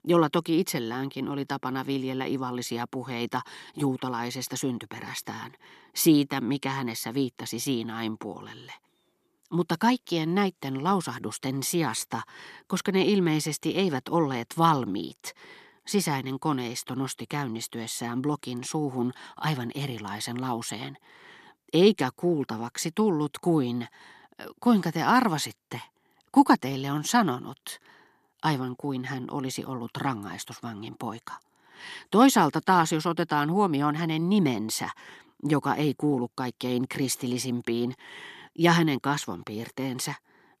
jolla toki itselläänkin oli tapana viljellä ivallisia puheita juutalaisesta syntyperästään, siitä mikä hänessä viittasi Siinain puolelle. Mutta kaikkien näiden lausahdusten sijasta, koska ne ilmeisesti eivät olleet valmiit, sisäinen koneisto nosti käynnistyessään blokin suuhun aivan erilaisen lauseen. Eikä kuultavaksi tullut kuin, kuinka te arvasitte, kuka teille on sanonut, aivan kuin hän olisi ollut rangaistusvangin poika. Toisaalta taas, jos otetaan huomioon hänen nimensä, joka ei kuulu kaikkein kristillisimpiin, ja hänen kasvonpiirteensä,